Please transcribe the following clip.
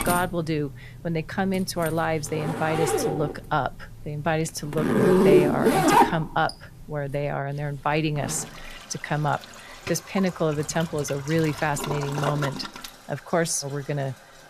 God will do. When they come into our lives, they invite us to look up. They invite us to look where they are and to come up where they are. And they're inviting us to come up. This pinnacle of the temple is a really fascinating moment. Of course, we're going to